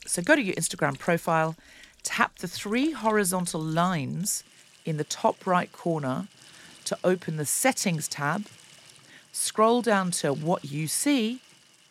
So go to your Instagram profile, tap the three horizontal lines in the top right corner to open the settings tab, scroll down to what you see.